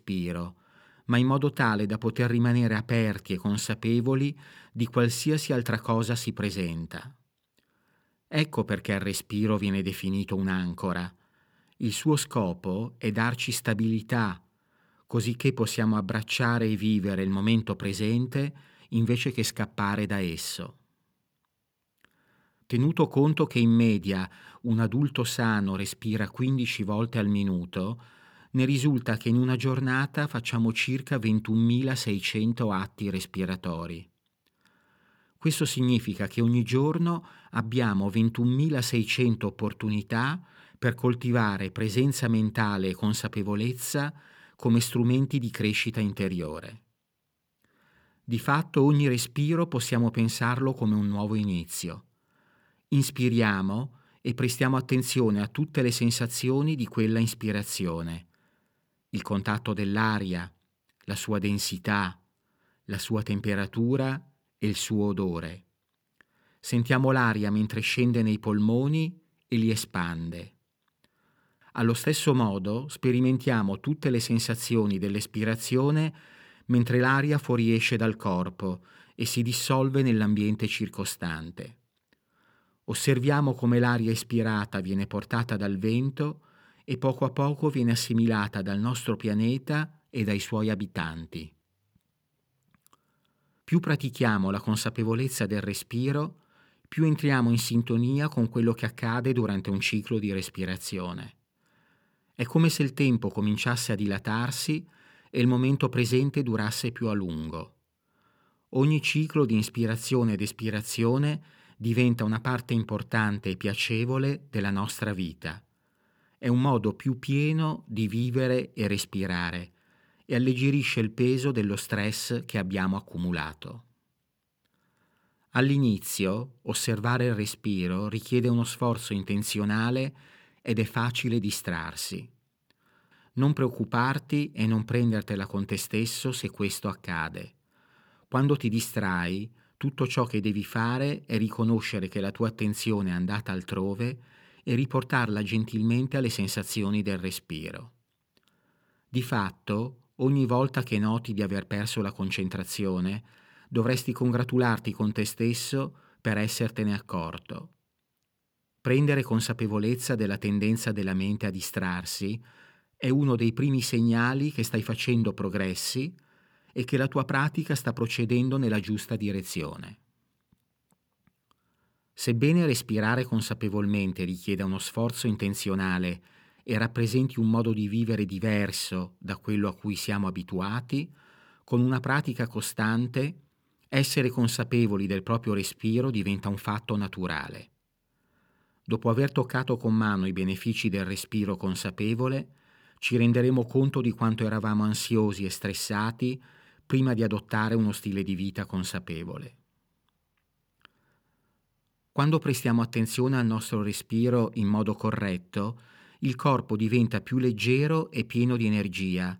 ma in modo tale da poter rimanere aperti e consapevoli di qualsiasi altra cosa si presenta. Ecco perché il respiro viene definito un'ancora. Il suo scopo è darci stabilità, cosicché possiamo abbracciare e vivere il momento presente invece che scappare da esso. Tenuto conto che in media un adulto sano respira 15 volte al minuto, ne risulta che in una giornata facciamo circa 21.600 atti respiratori. Questo significa che ogni giorno abbiamo 21.600 opportunità per coltivare presenza mentale e consapevolezza come strumenti di crescita interiore. Di fatto ogni respiro possiamo pensarlo come un nuovo inizio. Inspiriamo e prestiamo attenzione a tutte le sensazioni di quella ispirazione. Il contatto dell'aria, la sua densità, la sua temperatura e il suo odore. Sentiamo l'aria mentre scende nei polmoni e li espande. Allo stesso modo sperimentiamo tutte le sensazioni dell'espirazione mentre l'aria fuoriesce dal corpo e si dissolve nell'ambiente circostante. Osserviamo come l'aria espirata viene portata dal vento e poco a poco viene assimilata dal nostro pianeta e dai suoi abitanti. Più pratichiamo la consapevolezza del respiro, più entriamo in sintonia con quello che accade durante un ciclo di respirazione. È come se il tempo cominciasse a dilatarsi e il momento presente durasse più a lungo. Ogni ciclo di ispirazione ed espirazione diventa una parte importante e piacevole della nostra vita. È un modo più pieno di vivere e respirare e alleggerisce il peso dello stress che abbiamo accumulato. All'inizio, osservare il respiro richiede uno sforzo intenzionale ed è facile distrarsi. Non preoccuparti e non prendertela con te stesso se questo accade. Quando ti distrai, tutto ciò che devi fare è riconoscere che la tua attenzione è andata altrove e riportarla gentilmente alle sensazioni del respiro. Di fatto, ogni volta che noti di aver perso la concentrazione, dovresti congratularti con te stesso per essertene accorto. Prendere consapevolezza della tendenza della mente a distrarsi è uno dei primi segnali che stai facendo progressi e che la tua pratica sta procedendo nella giusta direzione. Sebbene respirare consapevolmente richieda uno sforzo intenzionale e rappresenti un modo di vivere diverso da quello a cui siamo abituati, con una pratica costante essere consapevoli del proprio respiro diventa un fatto naturale. Dopo aver toccato con mano i benefici del respiro consapevole, ci renderemo conto di quanto eravamo ansiosi e stressati prima di adottare uno stile di vita consapevole. Quando prestiamo attenzione al nostro respiro in modo corretto, il corpo diventa più leggero e pieno di energia,